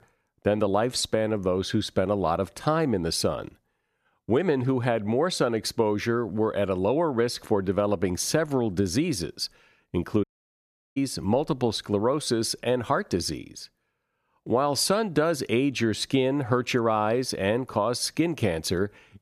than the lifespan of those who spent a lot of time in the sun. Women who had more sun exposure were at a lower risk for developing several diseases, including diabetes, multiple sclerosis, and heart disease. While sun does age your skin, hurt your eyes, and cause skin cancer,